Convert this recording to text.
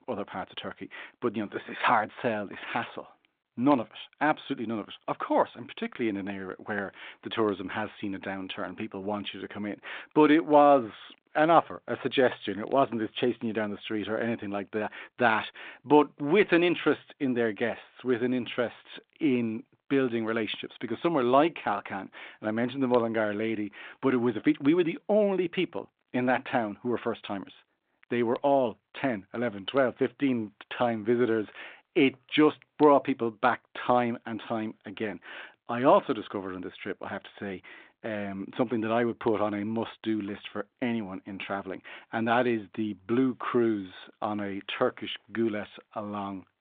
other parts of Turkey. But you know, this hard sell, this hassle. None of it, absolutely none of it. Of course, and particularly in an area where the tourism has seen a downturn, people want you to come in. But it was an offer, a suggestion. It wasn't this chasing you down the street or anything like that, that but with an interest in their guests, with an interest in building relationships. Because somewhere like Kalkan, and I mentioned the Mullingar lady, but it was a feature, we were the only people in that town who were first timers. They were all 10, 11, 12, 15 time visitors it just brought people back time and time again i also discovered on this trip i have to say um, something that i would put on a must do list for anyone in traveling and that is the blue cruise on a turkish gulet along